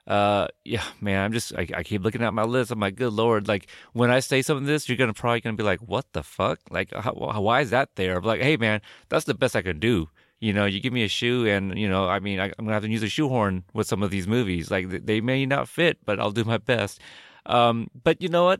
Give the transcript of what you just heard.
Uh Yeah, man, I'm just I, I keep looking at my list. I'm like, good lord, like when I say something of this, you're gonna probably gonna be like, what the fuck? Like, how, why is that there? I'm like, hey, man, that's the best I can do. You know, you give me a shoe, and you know, I mean, I, I'm gonna have to use a shoehorn with some of these movies. Like, they may not fit, but I'll do my best um but you know what